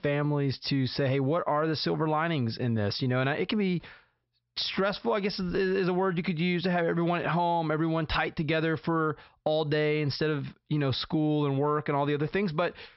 families to say hey what are the silver linings in this you know and I, it can be stressful i guess is, is a word you could use to have everyone at home everyone tight together for all day instead of you know school and work and all the other things but